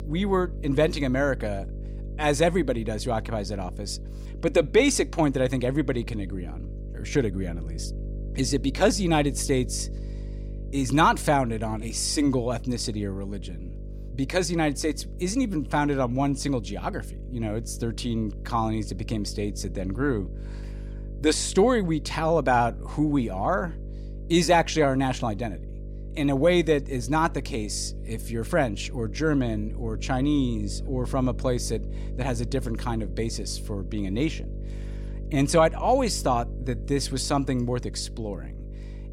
We were inventing America, as everybody does who occupies that office. But the basic point that I think everybody can agree on, or should agree on at least, is that because the United States is not founded on a single ethnicity or religion, because the United States isn't even founded on one single geography, you know, it's 13 colonies that became states that then grew. The story we tell about who we are. Is actually our national identity in a way that is not the case if you're French or German or Chinese or from a place that, that has a different kind of basis for being a nation. And so I'd always thought that this was something worth exploring.